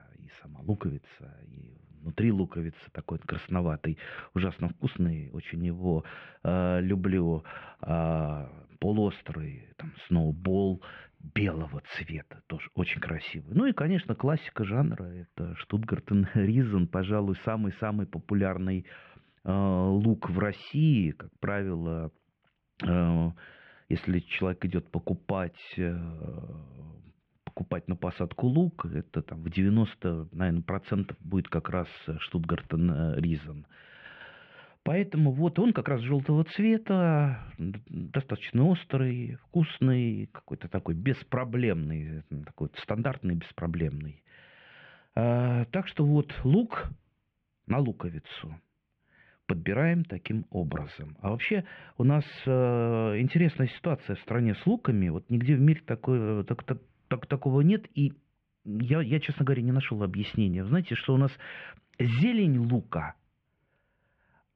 и сама луковица, и внутри луковицы такой вот красноватый ужасно вкусный очень его э, люблю а полуострый там сноубол белого цвета тоже очень красивый ну и конечно классика жанра это штутгартен ризен пожалуй самый самый популярный э, лук в россии как правило э, если человек идет покупать э, Купать на посадку лук, это там в 90% наверное, процентов будет как раз Штутгартен Ризен. Поэтому вот он, как раз желтого цвета, достаточно острый, вкусный, какой-то такой беспроблемный, такой вот стандартный, беспроблемный. Так что вот лук на луковицу подбираем таким образом. А вообще, у нас интересная ситуация в стране с луками. Вот нигде в мире такой такого нет. И я, я честно говоря, не нашел объяснения. Вы знаете, что у нас зелень лука,